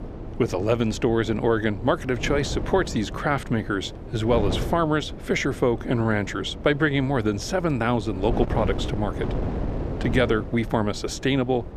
With 11 stores in Oregon, Market of Choice supports these craft makers as well as farmers, fisherfolk, and ranchers by bringing more than 7,000 local products to market. Together, we form a sustainable,